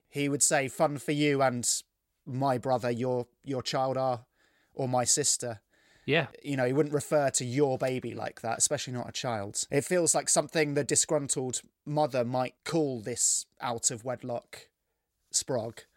he would say fun for you and my brother your your child are, or my sister yeah you know he wouldn't refer to your baby like that especially not a child it feels like something the disgruntled mother might call this out of wedlock sprog